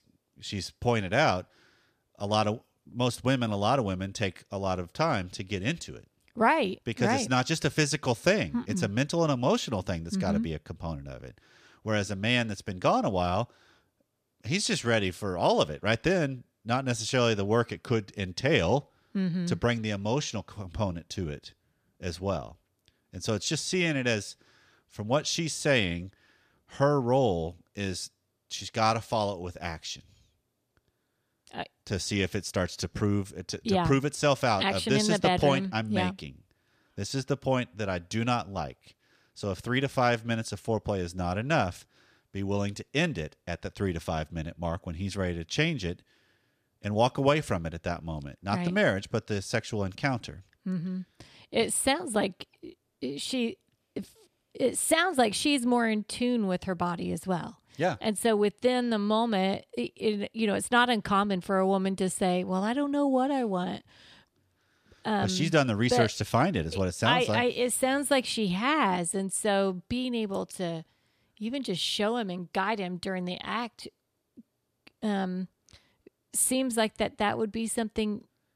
she's pointed out, a lot of most women, a lot of women take a lot of time to get into it. Right. Because right. it's not just a physical thing. Mm-hmm. It's a mental and emotional thing that's mm-hmm. gotta be a component of it. Whereas a man that's been gone a while, he's just ready for all of it. Right then, not necessarily the work it could entail mm-hmm. to bring the emotional component to it as well. And so it's just seeing it as from what she's saying her role is, she's got to follow it with action, to see if it starts to prove to, to yeah. prove itself out. This is the, the point I'm yeah. making. This is the point that I do not like. So, if three to five minutes of foreplay is not enough, be willing to end it at the three to five minute mark when he's ready to change it, and walk away from it at that moment. Not right. the marriage, but the sexual encounter. Mm-hmm. It sounds like she. It sounds like she's more in tune with her body as well. Yeah, and so within the moment, it, it, you know, it's not uncommon for a woman to say, "Well, I don't know what I want." Um, well, she's done the research to find it, is what it sounds I, like. I, it sounds like she has, and so being able to even just show him and guide him during the act, um, seems like that that would be something